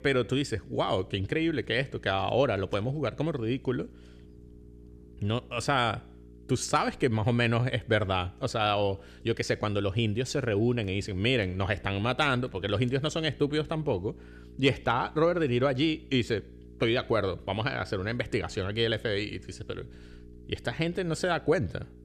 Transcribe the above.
pero tú dices, wow, qué increíble que esto, que ahora lo podemos jugar como ridículo. No, o sea... Tú sabes que más o menos es verdad. O sea, o yo qué sé, cuando los indios se reúnen y dicen, miren, nos están matando, porque los indios no son estúpidos tampoco. Y está Robert De Niro allí y dice, estoy de acuerdo, vamos a hacer una investigación aquí el FBI. Y tú dices, pero. Y esta gente no se da cuenta,